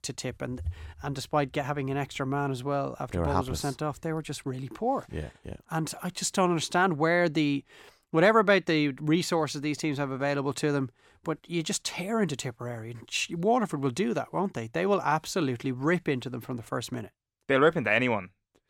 to Tip, and and despite get, having an extra man as well after Bowles was sent off, they were just really poor. Yeah, yeah, and I just don't understand where the Whatever about the resources these teams have available to them, but you just tear into Tipperary, and Waterford will do that, won't they? They will absolutely rip into them from the first minute. They'll rip into anyone.